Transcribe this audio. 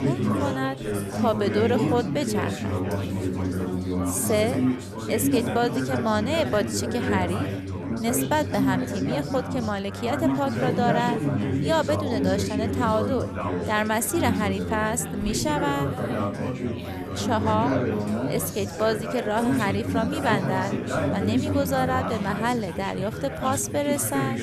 می کند تا به دور خود بچرخد. سه اسکیت بازی که مانع بادیچک حریف نسبت به همتیمی خود که مالکیت پاک را دارد یا بدون داشتن تعادل در مسیر حریف است می شود چهار اسکیت بازی که راه حریف را می بندد و نمی گذارد به محل دریافت پاس